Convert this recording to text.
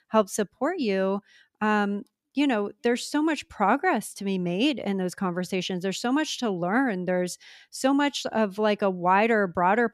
help support you, um you know there's so much progress to be made in those conversations there's so much to learn there's so much of like a wider broader